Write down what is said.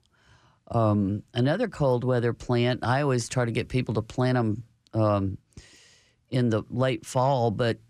another cold weather plant. I always try to get people to plant them um, in the late fall. But